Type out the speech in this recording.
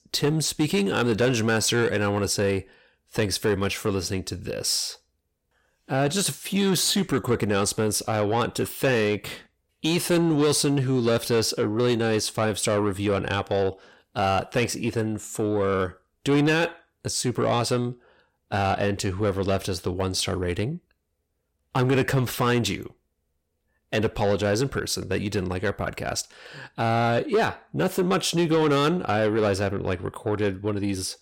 Tim speaking. I'm the dungeon master, and I want to say thanks very much for listening to this. Uh, Just a few super quick announcements. I want to thank Ethan Wilson, who left us a really nice five star review on Apple. Uh, Thanks, Ethan, for doing that. That's super awesome. Uh, And to whoever left us the one star rating. I'm gonna come find you, and apologize in person that you didn't like our podcast. Uh, yeah, nothing much new going on. I realize I haven't like recorded one of these